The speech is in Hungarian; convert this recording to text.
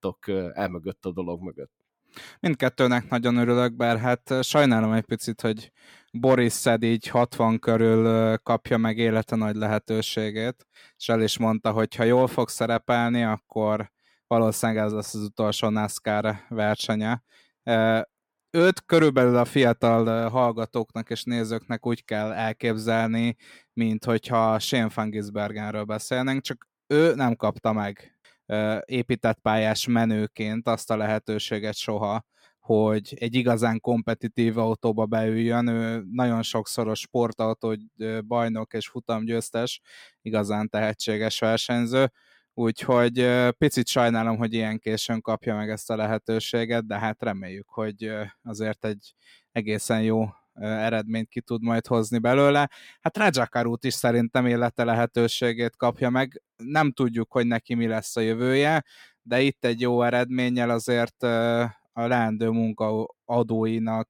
el mögött a dolog mögött? Mindkettőnek nagyon örülök, bár hát sajnálom egy picit, hogy Boris Szed így 60 körül kapja meg élete nagy lehetőségét, és el is mondta, hogy ha jól fog szerepelni, akkor valószínűleg ez lesz az utolsó NASCAR versenye. Őt körülbelül a fiatal hallgatóknak és nézőknek úgy kell elképzelni, mint hogyha Fangisbergenről beszélnénk, csak ő nem kapta meg épített pályás menőként azt a lehetőséget soha, hogy egy igazán kompetitív autóba beüljön, Ő nagyon sokszor a sportautó, hogy bajnok és futamgyőztes, igazán tehetséges versenyző, úgyhogy picit sajnálom, hogy ilyen későn kapja meg ezt a lehetőséget, de hát reméljük, hogy azért egy egészen jó Eredményt ki tud majd hozni belőle. Hát Rajakarút is szerintem élete lehetőségét kapja, meg nem tudjuk, hogy neki mi lesz a jövője, de itt egy jó eredménnyel azért a leendő munka